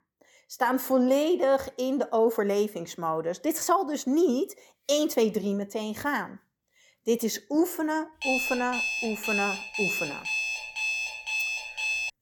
Staan volledig in de overlevingsmodus. Dit zal dus niet 1, 2, 3 meteen gaan. Dit is oefenen, oefenen, oefenen, oefenen.